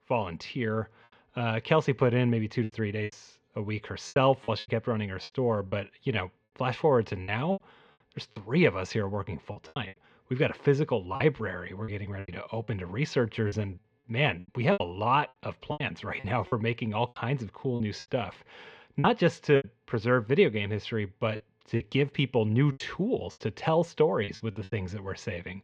volunteer. Uh, Kelsey put in maybe two to three days a week herself while she kept running her store. But, you know, flash forward to now. There's three of us here working full time. We've got a physical library we're getting ready to open to researchers. And man, we have a lot of plans right now for making all kinds of cool new stuff, not just to preserve video game history, but to give people new tools to tell stories with the things that we're saving.